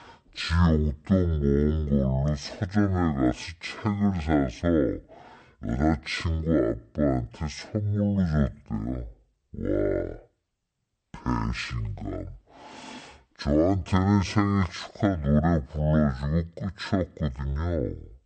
지용돈 모은 걸로 서점에 가서 책을 사서 여자친구 아빠한테 선물로 줬대요. 와 배신감. 저한테는 생일 축하 노래 불러주고 끝이었거든요.